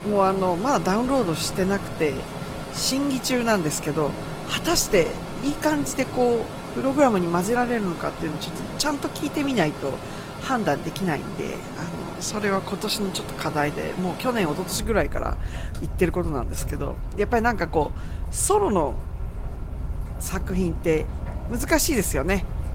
もあの、まだダウンロードしてなくて、審議中なんですけど、果たしていい感じでこう、プログラムに混ぜられるのかっていうのをちょっとちゃんと聞いてみないと判断できないんで、あの、それは今年のちょっと課題で、もう去年、一昨年ぐらいから言ってることなんですけど、やっぱりなんかこう、ソロの作品って難しいですよね